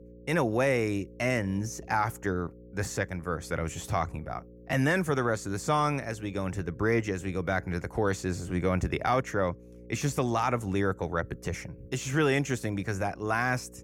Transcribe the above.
in a way ends after the second verse that I was just talking about. And then for the rest of the song, as we go into the bridge, as we go back into the choruses, as we go into the outro, it's just a lot of lyrical repetition. It's just really interesting because that last,